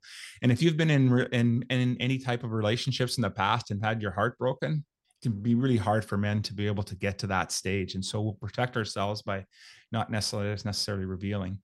And if you've been in re- in, in any type of relationships in the past and had your heart broken can be really hard for men to be able to get to that stage. And so we'll protect ourselves by not necessarily necessarily revealing.